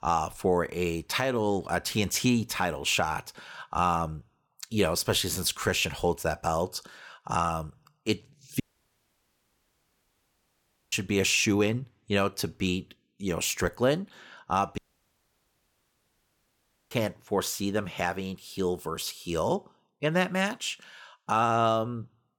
for a title a TNT title shot. Um, you know, especially since Christian holds that belt. Um, it feels should be a shoe in you know to beat you know Strickland uh, because can't foresee them having heel versus heel in that match. Um